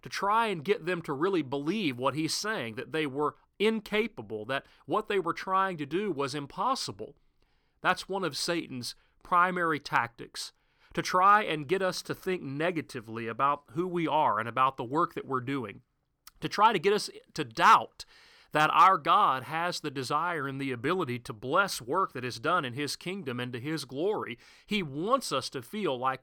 to try and get them to really believe what he's saying that they were incapable, that what they were trying to do was impossible. That's one of Satan's primary tactics to try and get us to think negatively about who we are and about the work that we're doing, to try to get us to doubt. That our God has the desire and the ability to bless work that is done in His kingdom and to His glory. He wants us to feel